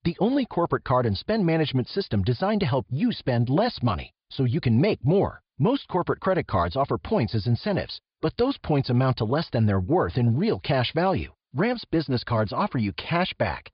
the only corporate card and spend management system designed to help you spend less money so you can make more most corporate credit cards offer points as incentives but those points amount to less than their worth in real cash value ramp's business cards offer you cash back